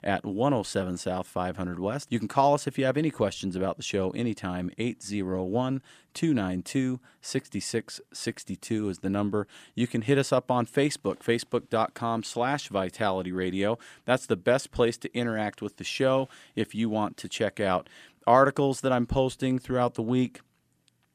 at 107 south 500 west you can call us if you have any questions about the show anytime 801-292-6662 is the number you can hit us up on facebook facebook.com slash vitality radio that's the best place to interact with the show if you want to check out articles that i'm posting throughout the week